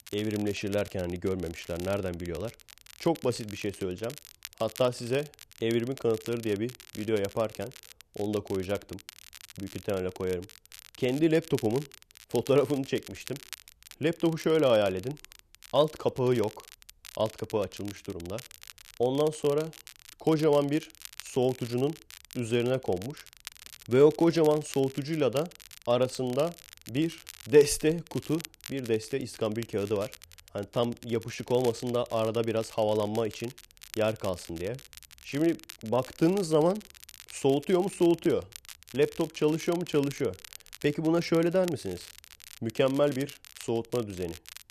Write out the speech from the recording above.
Evrimleşirlerken ni hani görmemişler. Nereden biliyorlar? Çok basit bir şey söyleyeceğim. Hatta size evrimin kanıtları diye bir video yaparken onu da koyacaktım. Büyük ihtimalle koyarım. Kendi laptopumun fotoğrafını çekmiştim. Laptopu şöyle hayal edin. Alt kapağı yok. Alt kapı açılmış durumda. Ondan sonra kocaman bir soğutucunun üzerine konmuş. Ve o kocaman soğutucuyla da arasında bir deste kutu, bir deste iskambil kağıdı var. Hani tam yapışık olmasın da arada biraz havalanma için yer kalsın diye. Şimdi baktığınız zaman soğutuyor mu soğutuyor. Laptop çalışıyor mu çalışıyor. Peki buna şöyle der misiniz? Mükemmel bir soğutma düzeni